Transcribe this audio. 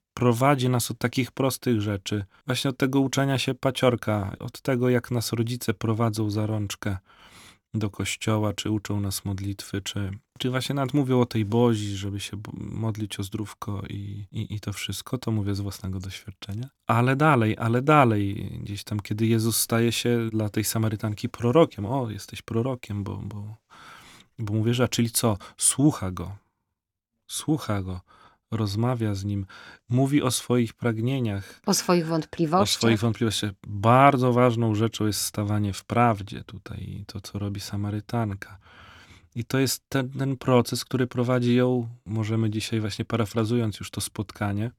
prowadzi nas od takich prostych rzeczy, właśnie od tego uczenia się paciorka, od tego, jak nas rodzice prowadzą za rączkę. Do kościoła, czy uczą nas modlitwy, czy, czy właśnie nawet mówią o tej Bozi, żeby się modlić o zdrówko i, i, i to wszystko, to mówię z własnego doświadczenia. Ale dalej, ale dalej, gdzieś tam, kiedy Jezus staje się dla tej Samarytanki prorokiem, o, jesteś prorokiem, bo, bo, bo mówię, a czyli co? Słucha go. Słucha go. Rozmawia z nim, mówi o swoich pragnieniach, o swoich, o swoich wątpliwościach. Bardzo ważną rzeczą jest stawanie w prawdzie tutaj to, co robi Samarytanka. I to jest ten, ten proces, który prowadzi ją, możemy dzisiaj właśnie parafrazując już to spotkanie,